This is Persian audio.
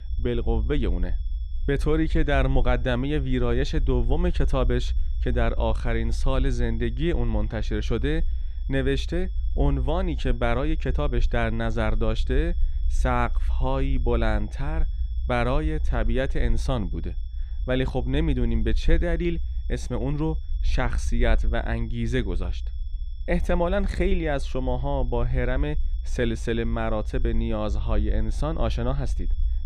اونه. به طوری که در مقدمه ویرایش دوم کتابش که در آخرین سال زندگی اون منتشر شده نوشته عنوانی که برای کتابش در نظر داشته سقفهایی بلندتر برای طبیعت انسان بوده ولی خب نمیدونیم به چه دلیل اسم اون رو شخصیت و انگیزه گذاشت احتمالا خیلی از شماها با هرم سلسله مراتب نیازهای انسان آشنا هستید